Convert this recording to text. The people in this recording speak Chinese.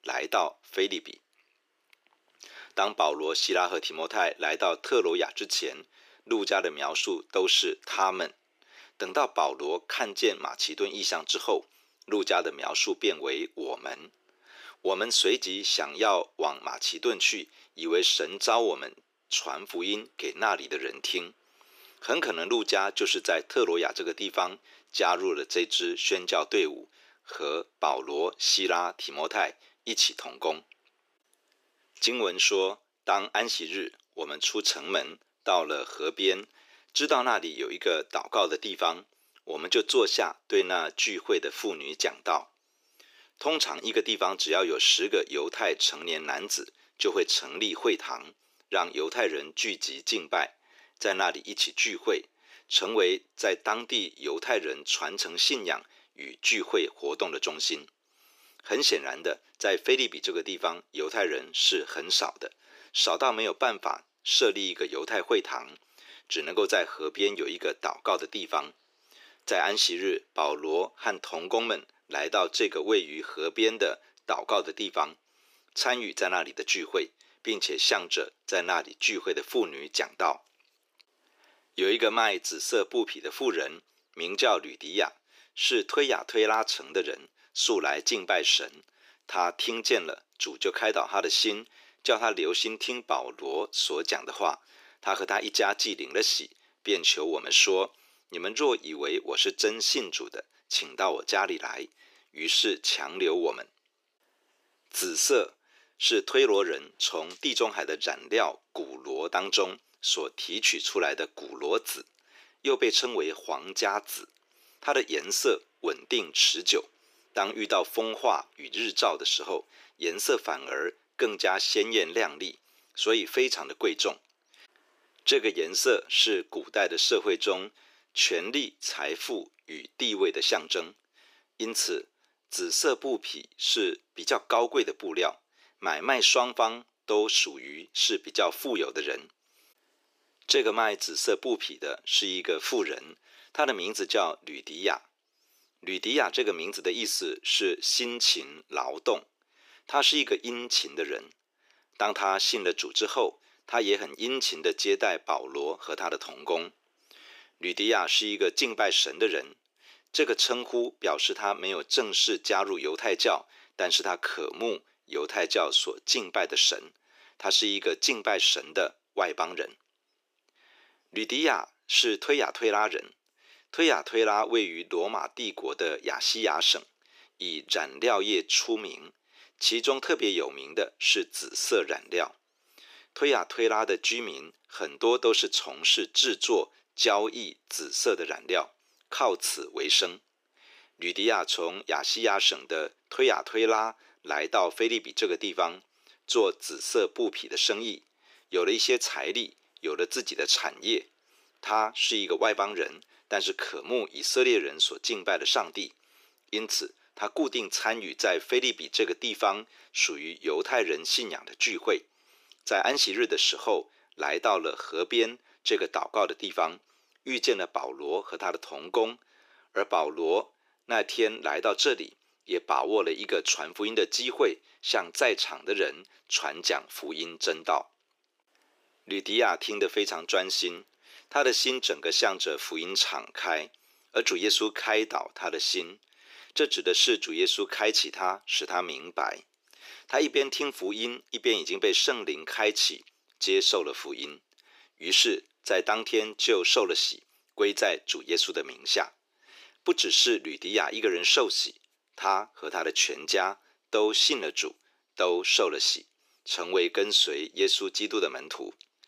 来到菲利比。当保罗、希拉和提摩太来到特罗亚之前，路加的描述都是他们。等到保罗看见马其顿意向之后，路加的描述变为我们。我们随即想要往马其顿去，以为神招我们传福音给那里的人听。很可能陆加就是在特罗亚这个地方加入了这支宣教队伍，和保罗、希拉、提摩太。一起同工。经文说，当安息日，我们出城门，到了河边，知道那里有一个祷告的地方，我们就坐下，对那聚会的妇女讲道。通常，一个地方只要有十个犹太成年男子，就会成立会堂，让犹太人聚集敬拜，在那里一起聚会，成为在当地犹太人传承信仰与聚会活动的中心。很显然的，在菲利比这个地方，犹太人是很少的，少到没有办法设立一个犹太会堂，只能够在河边有一个祷告的地方。在安息日，保罗和同工们来到这个位于河边的祷告的地方，参与在那里的聚会，并且向着在那里聚会的妇女讲道。有一个卖紫色布匹的妇人，名叫吕迪亚，是推雅推拉城的人。素来敬拜神，他听见了主，就开导他的心，叫他留心听保罗所讲的话。他和他一家既领了喜，便求我们说：“你们若以为我是真信主的，请到我家里来。”于是强留我们。紫色是推罗人从地中海的染料古罗当中所提取出来的古罗子，又被称为皇家紫，它的颜色稳定持久。当遇到风化与日照的时候，颜色反而更加鲜艳亮丽，所以非常的贵重。这个颜色是古代的社会中权力、财富与地位的象征，因此紫色布匹是比较高贵的布料，买卖双方都属于是比较富有的人。这个卖紫色布匹的是一个富人，他的名字叫吕迪亚。吕迪亚这个名字的意思是辛勤劳动，他是一个殷勤的人。当他信了主之后，他也很殷勤地接待保罗和他的同工。吕迪亚是一个敬拜神的人，这个称呼表示他没有正式加入犹太教，但是他渴慕犹太教所敬拜的神。他是一个敬拜神的外邦人。吕迪亚是推雅推拉人。推雅推拉位于罗马帝国的亚细亚省，以染料业出名。其中特别有名的是紫色染料。推雅推拉的居民很多都是从事制作、交易紫色的染料，靠此为生。吕迪亚从亚细亚省的推雅推拉来到菲利比这个地方做紫色布匹的生意，有了一些财力，有了自己的产业。他是一个外邦人。但是渴慕以色列人所敬拜的上帝，因此他固定参与在菲利比这个地方属于犹太人信仰的聚会。在安息日的时候，来到了河边这个祷告的地方，遇见了保罗和他的同工。而保罗那天来到这里，也把握了一个传福音的机会，向在场的人传讲福音真道。吕迪亚听得非常专心。他的心整个向着福音敞开，而主耶稣开导他的心。这指的是主耶稣开启他，使他明白。他一边听福音，一边已经被圣灵开启，接受了福音。于是，在当天就受了洗，归在主耶稣的名下。不只是吕迪亚一个人受洗，他和他的全家都信了主，都受了洗，成为跟随耶稣基督的门徒